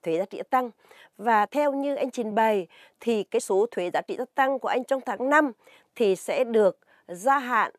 thuế giá trị tăng. Và theo như anh trình bày thì cái số thuế giá trị gia tăng của anh trong tháng 5 thì sẽ được gia hạn